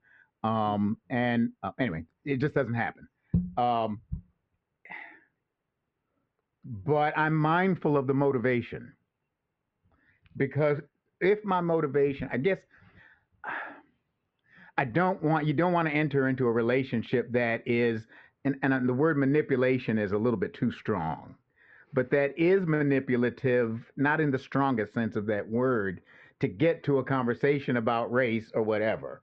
um, and uh, anyway it just doesn't happen um, but i'm mindful of the motivation because if my motivation, I guess I don't want, you don't wanna enter into a relationship that is, and, and the word manipulation is a little bit too strong, but that is manipulative, not in the strongest sense of that word, to get to a conversation about race or whatever.